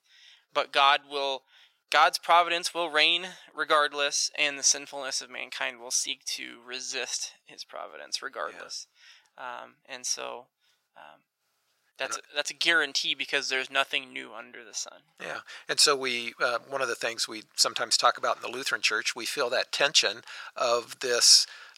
But God will, God's providence will reign regardless, and the sinfulness of mankind will seek to resist His providence regardless. Yeah. Um, and so, um, that's a, that's a guarantee because there's nothing new under the sun. Yeah, and so we, uh, one of the things we sometimes talk about in the Lutheran Church, we feel that tension of this.